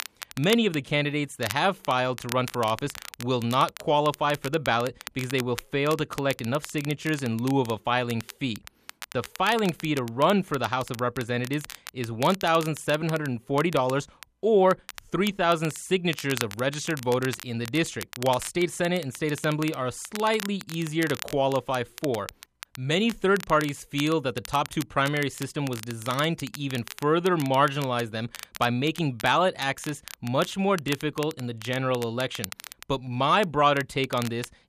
Many of the candidates that have filed to run for office will not qualify for the ballot because they will fail to collect enough signatures in lieu of a filing fee. The filing fee to run for the House of Representatives is $1,740 or 3,000 signatures of registered voters in the district, while state senate and state assembly are slightly easier to qualify for. Many third parties feel that the top two primary system was designed to even further marginalize them by making ballot access much more difficult in the general election. But my broader take on this